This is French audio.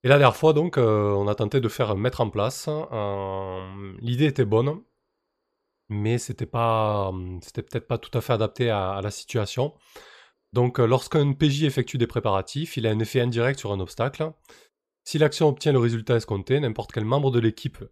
Et la dernière fois, donc, euh, on a tenté de faire mettre en place. Euh, l'idée était bonne mais c'était pas, c'était peut-être pas tout à fait adapté à, à la situation. Donc, lorsqu'un PJ effectue des préparatifs, il a un effet indirect sur un obstacle. Si l'action obtient le résultat escompté, n'importe quel membre de l'équipe